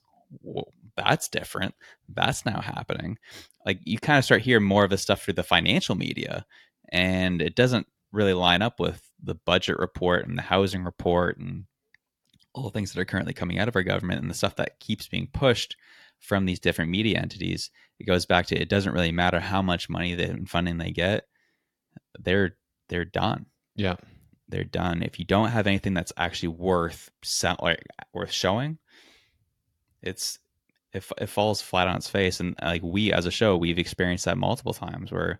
Well, that's different. That's now happening. Like you kind of start hearing more of this stuff through the financial media, and it doesn't really line up with. The budget report and the housing report and all the things that are currently coming out of our government and the stuff that keeps being pushed from these different media entities—it goes back to it doesn't really matter how much money the funding they get, they're they're done. Yeah, they're done. If you don't have anything that's actually worth sound, like worth showing, it's it, it falls flat on its face and like we as a show we've experienced that multiple times where